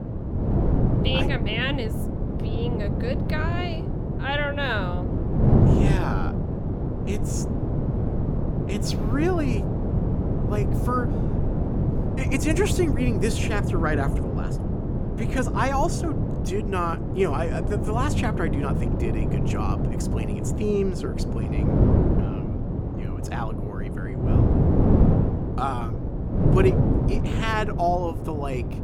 being I... a man is being a good guy. I don't know. Yeah, it's it's really. Like for it's interesting reading this chapter right after the last one because I also did not you know i the, the last chapter I do not think did a good job explaining its themes or explaining um you know its allegory very well um but it it had all of the like